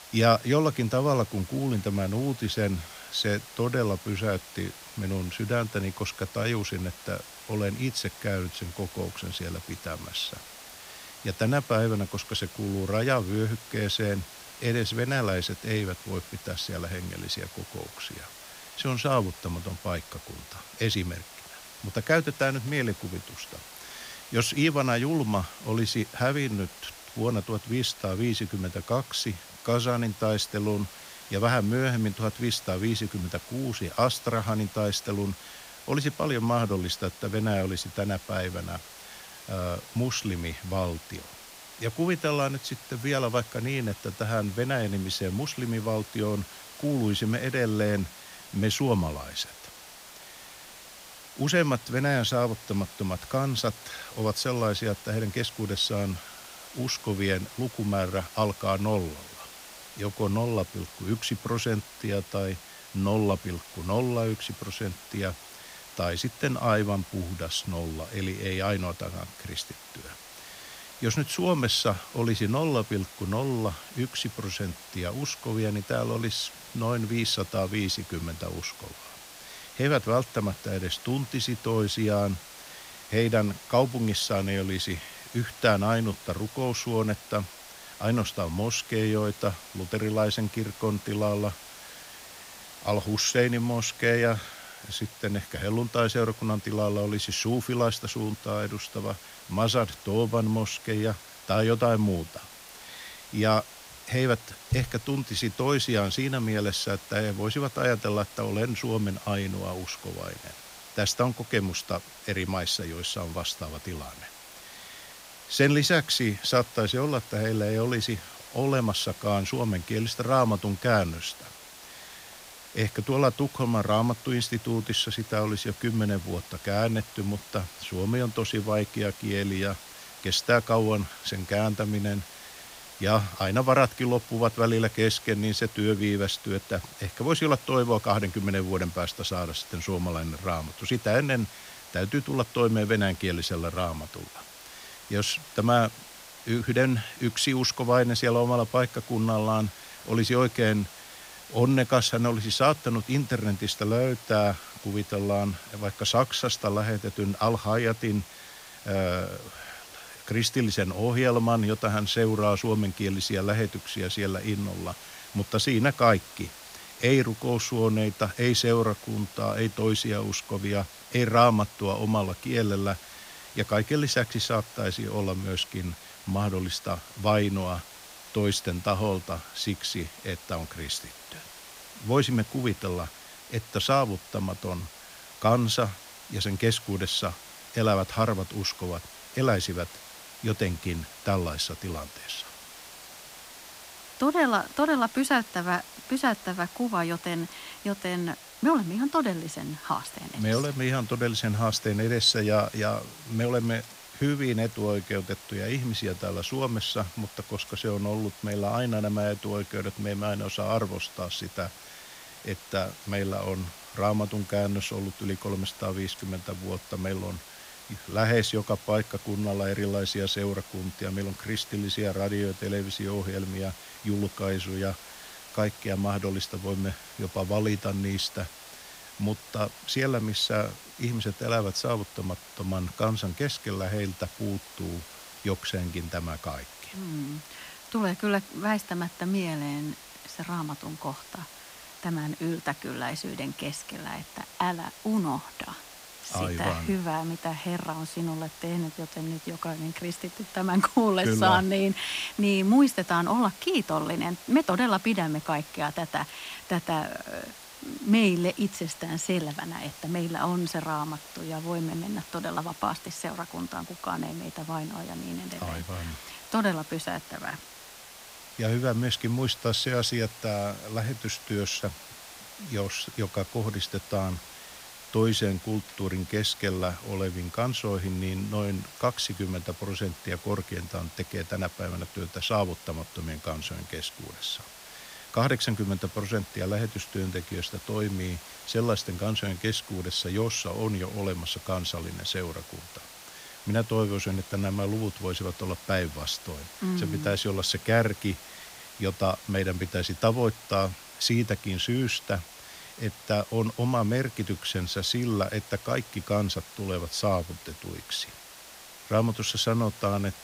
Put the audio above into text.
Ja jollakin tavalla, kun kuulin tämän uutisen, se todella pysäytti minun sydäntäni, koska tajusin, että olen itse käynyt sen kokouksen siellä pitämässä. Ja tänä päivänä, koska se kuuluu rajavyöhykkeeseen, edes venäläiset eivät voi pitää siellä hengellisiä kokouksia. Se on saavuttamaton paikkakunta esimerkkinä. Mutta käytetään nyt mielikuvitusta. Jos Ivana Julma olisi hävinnyt vuonna 1552 Kazanin taistelun ja vähän myöhemmin 1556 Astrahanin taistelun, olisi paljon mahdollista, että Venäjä olisi tänä päivänä ä, muslimivaltio. Ja kuvitellaan nyt sitten vielä vaikka niin, että tähän Venäjänimiseen muslimivaltioon kuuluisimme edelleen me suomalaiset. Useimmat Venäjän saavuttamattomat kansat ovat sellaisia, että heidän keskuudessaan uskovien lukumäärä alkaa nollalla. Joko 0,1 prosenttia tai 0,01 prosenttia tai sitten aivan puhdas nolla, eli ei ainoatakaan kristittyä. Jos nyt Suomessa olisi 0,01 prosenttia uskovia, niin täällä olisi noin 550 uskovaa. He eivät välttämättä edes tuntisi toisiaan heidän kaupungissaan ei olisi yhtään ainutta rukousuonetta, ainoastaan moskeijoita, luterilaisen kirkon tilalla, al husseinin moskeja, ja sitten ehkä helluntaiseurakunnan tilalla olisi suufilaista suuntaa edustava Masad Toban moskeja tai jotain muuta. Ja he eivät ehkä tuntisi toisiaan siinä mielessä, että he voisivat ajatella, että olen Suomen ainoa uskovainen. Tästä on kokemusta eri maissa, joissa on vastaava tilanne. Sen lisäksi saattaisi olla, että heillä ei olisi olemassakaan suomenkielistä raamatun käännöstä. Ehkä tuolla Tukholman raamattuinstituutissa sitä olisi jo kymmenen vuotta käännetty, mutta Suomi on tosi vaikea kieli ja kestää kauan sen kääntäminen. Ja aina varatkin loppuvat välillä kesken, niin se työ viivästyy, että ehkä voisi olla toivoa 20 vuoden päästä saada sitten suomalainen raamattu. Sitä ennen täytyy tulla toimeen venäjänkielisellä raamatulla. Jos tämä yhden yksi uskovainen siellä omalla paikkakunnallaan olisi oikein onnekas, hän olisi saattanut internetistä löytää, kuvitellaan vaikka Saksasta lähetetyn Al-Hajatin, öö, kristillisen ohjelman, jota hän seuraa suomenkielisiä lähetyksiä siellä innolla. Mutta siinä kaikki. Ei rukoussuoneita, ei seurakuntaa, ei toisia uskovia, ei raamattua omalla kielellä. Ja kaiken lisäksi saattaisi olla myöskin mahdollista vainoa toisten taholta siksi, että on kristitty. Voisimme kuvitella, että saavuttamaton kansa ja sen keskuudessa elävät harvat uskovat eläisivät Jotenkin tällaisessa tilanteessa? Todella, todella pysäyttävä, pysäyttävä kuva, joten, joten me olemme ihan todellisen haasteen edessä. Me olemme ihan todellisen haasteen edessä ja, ja me olemme hyvin etuoikeutettuja ihmisiä täällä Suomessa, mutta koska se on ollut meillä aina nämä etuoikeudet, me emme aina osaa arvostaa sitä, että meillä on. Raamatun käännös ollut yli 350 vuotta. Meillä on lähes joka paikka kunnalla erilaisia seurakuntia. Meillä on kristillisiä radio- ja televisio-ohjelmia, julkaisuja. Kaikkea mahdollista voimme jopa valita niistä. Mutta siellä, missä ihmiset elävät saavuttamattoman kansan keskellä, heiltä puuttuu jokseenkin tämä kaikki. Hmm. Tulee kyllä väistämättä mieleen se raamatun kohta. Tämän yltäkylläisyyden keskellä, että älä unohda sitä Aivan. hyvää, mitä Herra on sinulle tehnyt, joten nyt jokainen kristitty tämän kuullessaan, niin, niin muistetaan olla kiitollinen. Me todella pidämme kaikkea tätä, tätä meille itsestään selvänä, että meillä on se raamattu ja voimme mennä todella vapaasti seurakuntaan, kukaan ei meitä vainoa ja niin edelleen. Aivan. Todella pysäyttävää. Ja hyvä myöskin muistaa se asia, että lähetystyössä, jos, joka kohdistetaan Toiseen kulttuurin keskellä oleviin kansoihin, niin noin 20 prosenttia korkeintaan tekee tänä päivänä työtä saavuttamattomien kansojen keskuudessa. 80 prosenttia lähetystyöntekijöistä toimii sellaisten kansojen keskuudessa, jossa on jo olemassa kansallinen seurakunta. Minä toivoisin, että nämä luvut voisivat olla päinvastoin. Mm. Se pitäisi olla se kärki, jota meidän pitäisi tavoittaa siitäkin syystä, että on oma merkityksensä sillä, että kaikki kansat tulevat saavutetuiksi. Raamatussa sanotaan,